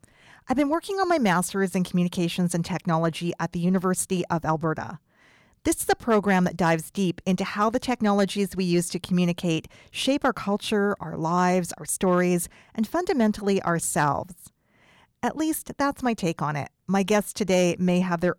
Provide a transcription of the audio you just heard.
I've been working on my Master's in Communications and Technology at the University of Alberta. This is a program that dives deep into how the technologies we use to communicate shape our culture, our lives, our stories, and fundamentally ourselves. At least, that's my take on it. My guests today may have their